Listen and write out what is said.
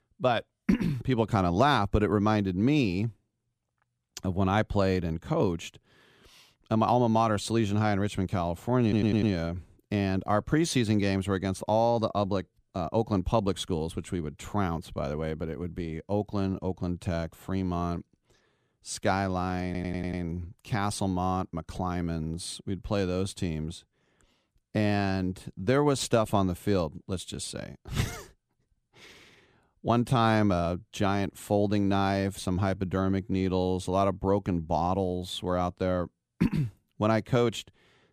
but people kind of laughed but it reminded me of when I played and coached at my alma mater Salesian High in Richmond California and our preseason games were against all the obli- uh, Oakland public schools which we would trounce by the way but it would be Oakland Oakland Tech Fremont Skyline, Castlemont, McClimens, we'd play those teams and there was stuff on the field, let's just say. one time a giant folding knife, some hypodermic needles, a lot of broken bottles were out there when I coached